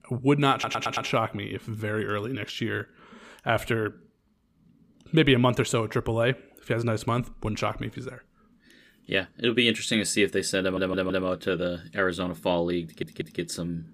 yeah. would not shock me if very early next year after maybe a month or so at triple a if he has a nice month wouldn't shock me if he's there yeah it'll be interesting to see if they send him out to the arizona fall league to get some